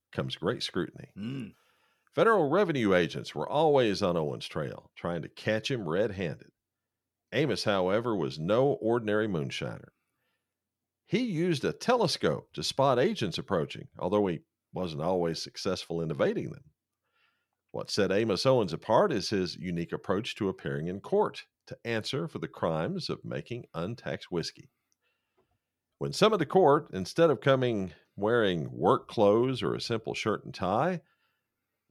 comes great scrutiny. Mm. Federal revenue agents were always on Owen's trail, trying to catch him red handed. Amos, however, was no ordinary moonshiner. He used a telescope to spot agents approaching, although he wasn't always successful in evading them. What set Amos Owens apart is his unique approach to appearing in court to answer for the crimes of making untaxed whiskey. When some of the court, instead of coming wearing work clothes or a simple shirt and tie,